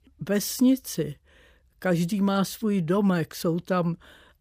vesnici, každý má svůj domek, jsou tam